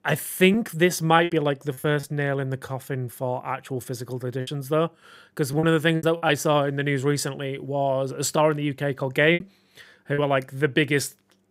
I think this might be like the first nail in the coffin for actual physical editions, though. Because one of the things that I saw in the news recently was a star in the UK called Game, who are, like the biggest.